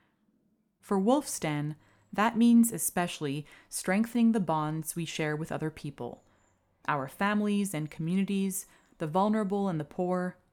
For Wolfstan, that means especially strengthening the bonds we share with other people our families and communities, the vulnerable and the poor,